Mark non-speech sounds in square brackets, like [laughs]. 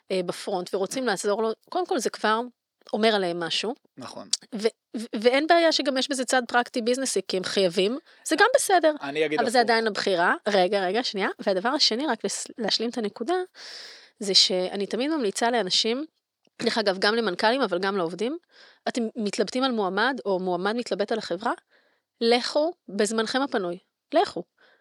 אה, בפרונט ורוצים נכון. לעזור לו, קודם כל זה כבר אומר עליהם משהו. נכון. ו- ו- ואין בעיה שגם יש בזה צד פרקטי-ביזנסי, כי הם חייבים, זה גם בסדר. אני אגיד אבל אפילו. זה עדיין הבחירה. [laughs] רגע, רגע, שנייה. והדבר השני, רק להשלים את הנקודה, זה שאני תמיד ממליצה לאנשים, דרך [coughs] אגב, גם למנכ"לים, אבל גם לעובדים, אתם מתלבטים על מועמד, או מועמד מתלבט על החברה, לכו בזמנכם הפנוי, לכו.